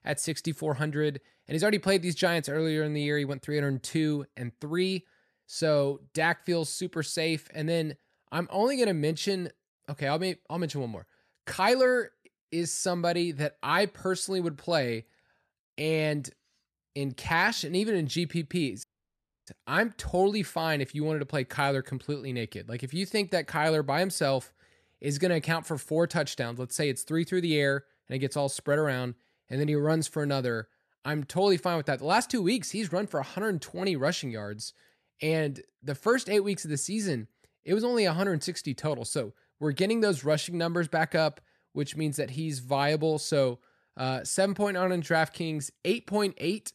at sixty four hundred, and he's already played these Giants earlier in the year. He went three hundred two and three. So Dak feels super safe, and then I'm only going to mention. Okay, I'll be. I'll mention one more. Kyler is somebody that I personally would play, and in cash and even in GPPs, I'm totally fine if you wanted to play Kyler completely naked. Like if you think that Kyler by himself is going to account for four touchdowns, let's say it's three through the air and it gets all spread around, and then he runs for another, I'm totally fine with that. The last two weeks, he's run for 120 rushing yards. And the first eight weeks of the season, it was only 160 total. So we're getting those rushing numbers back up, which means that he's viable. So uh, seven point on in DraftKings, eight point eight